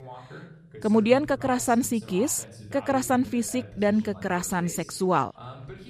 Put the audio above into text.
Kemudian kekerasan psikis Kekerasan fisik dan kekerasan seksual,